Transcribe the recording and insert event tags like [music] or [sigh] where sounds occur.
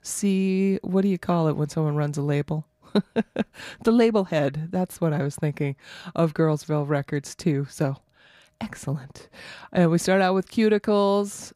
see, what do you call it when someone runs a label? [laughs] the label head, that's what I was thinking of Girlsville Records too, so excellent. And we start out with cuticles.